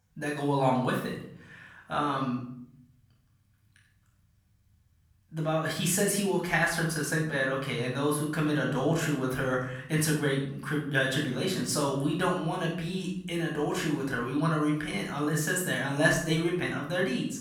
that go along with it. um the Bible, he says he will cast her into a sick bed okay and those who commit adultery with her into great uh, tribulation so we don't want to be in adultery with her we want to repent unless says there unless they repent of their deeds